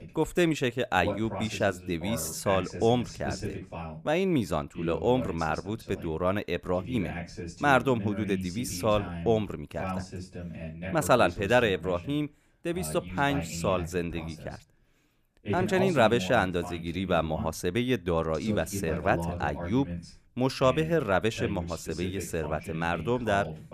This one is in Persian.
گفته میشه که ایوب بیش از دویست سال عمر کرده و این میزان طول عمر مربوط به دوران ابراهیمه مردم حدود 200 سال عمر می کردند. مثلا پدر ابراهیم 205 سال زندگی کرد. همچنین روش اندازگیری و محاسبه دارایی و ثروت ایوب مشابه روش محاسبه ثروت مردم در